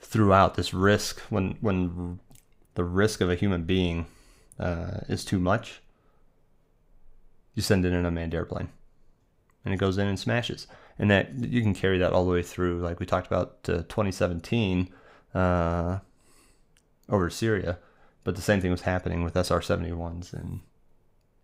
throughout. This risk, when when the risk of a human being uh, is too much, you send it in a manned airplane, and it goes in and smashes. And that you can carry that all the way through. Like we talked about, uh, 2017 uh, over Syria, but the same thing was happening with SR-71s in